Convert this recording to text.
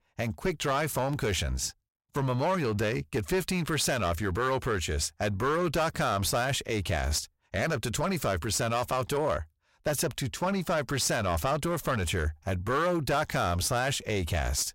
and quick-dry foam cushions. For Memorial Day, get 15% off your Burrow purchase at burrow.com acast and up to 25% off outdoor. That's up to 25% off outdoor furniture at burrow.com slash acast.